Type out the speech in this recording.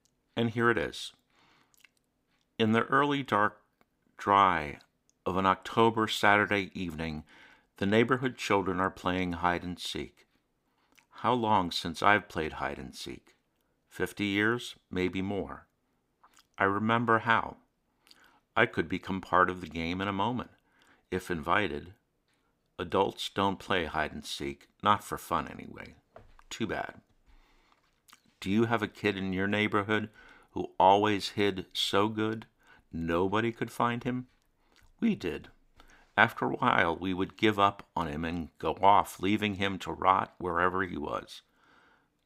and here it is. In the early dark dry of an October Saturday evening, the neighborhood children are playing hide and seek. How long since I've played hide and seek? Fifty years, maybe more. I remember how. I could become part of the game in a moment, if invited. Adults don't play hide and seek, not for fun, anyway. Too bad. Do you have a kid in your neighborhood who always hid so good nobody could find him? We did. After a while we would give up on him and go off, leaving him to rot wherever he was.